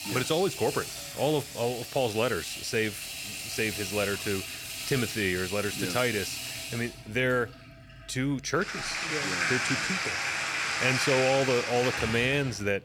but it's always corporate all of all of paul's letters save save his letter to Timothy or his letters to yeah. titus I mean they're two churches yeah. yeah they're two people and so all the all the commands that